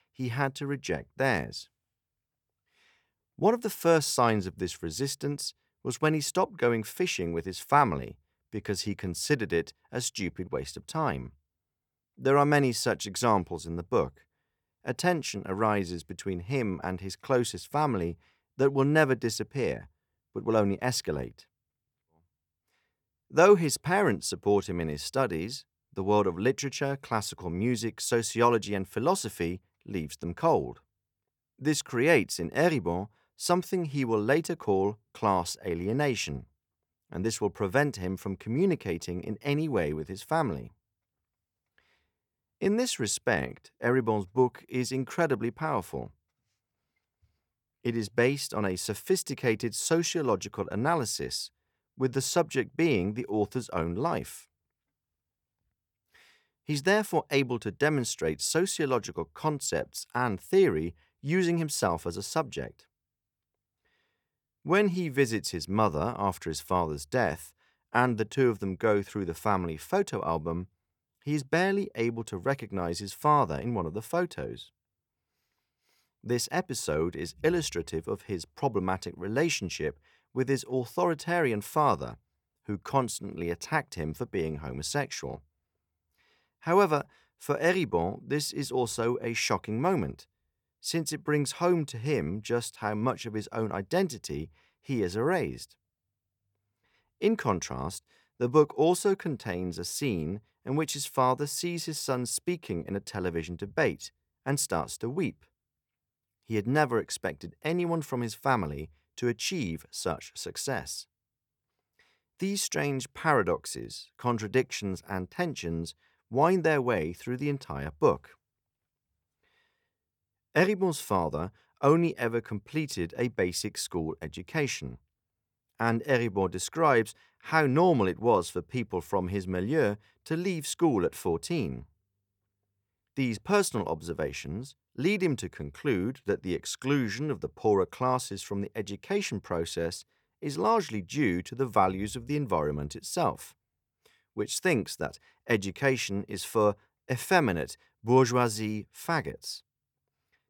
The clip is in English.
he had to reject theirs one of the first signs of this resistance was when he stopped going fishing with his family because he considered it a stupid waste of time there are many such examples in the book a tension arises between him and his closest family that will never disappear but will only escalate though his parents support him in his studies the world of literature classical music sociology and philosophy Leaves them cold. This creates in Eribon something he will later call class alienation, and this will prevent him from communicating in any way with his family. In this respect, Eribon's book is incredibly powerful. It is based on a sophisticated sociological analysis, with the subject being the author's own life. He's therefore able to demonstrate sociological concepts and theory using himself as a subject. When he visits his mother after his father's death, and the two of them go through the family photo album, he is barely able to recognize his father in one of the photos. This episode is illustrative of his problematic relationship with his authoritarian father, who constantly attacked him for being homosexual. However, for Eribon, this is also a shocking moment, since it brings home to him just how much of his own identity he has erased. In contrast, the book also contains a scene in which his father sees his son speaking in a television debate and starts to weep. He had never expected anyone from his family to achieve such success. These strange paradoxes, contradictions, and tensions. Wind their way through the entire book. Eribon's father only ever completed a basic school education, and Eribon describes how normal it was for people from his milieu to leave school at 14. These personal observations lead him to conclude that the exclusion of the poorer classes from the education process is largely due to the values of the environment itself which thinks that education is for effeminate bourgeoisie faggots.